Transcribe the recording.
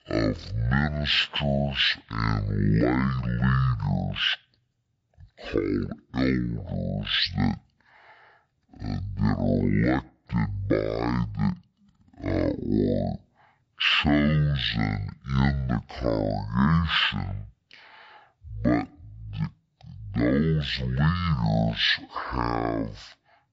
of ministers and lay leaders called elders that uh, that are elected by the uh, or chosen in the congregation. But those leaders have